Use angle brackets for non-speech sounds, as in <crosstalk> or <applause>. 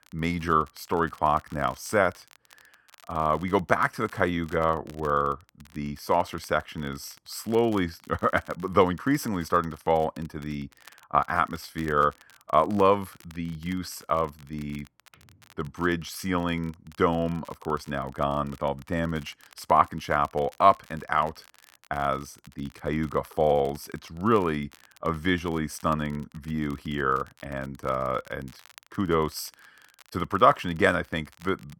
major story clock now set. Uh, we go back to the Cayuga, where the saucer section is slowly, <laughs> though increasingly, starting to fall into the uh, atmosphere. Uh, love the use of the the bridge ceiling dome, of course now gone with all the damage. Spock and Chapel up and out as the Cayuga falls. It's really a visually stunning view here, and uh, and kudos to the production again i think the